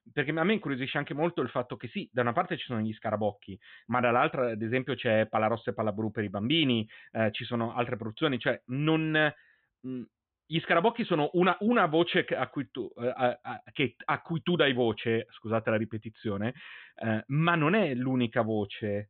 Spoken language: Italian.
perché a me incuriosisce anche molto il fatto che, sì, da una parte ci sono gli scarabocchi, ma dall'altra, ad esempio, c'è Palla Rossa e Palla per i bambini. Eh, ci sono altre produzioni. Cioè, non mh, gli scarabocchi sono una, una voce a cui, tu, a, a, a, che, a cui tu dai voce. Scusate la ripetizione, eh, ma non è l'unica voce.